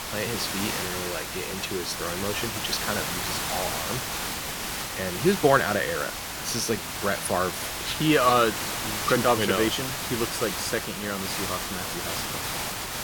plant his feet and really like get into his throwing motion. He just kind of uses all arm. And he was born out of era. This is like Brett Favre. He uh yeah. Quick observation: 2.0. He looks like second year on the Seahawks, Matthew Hasselbeck.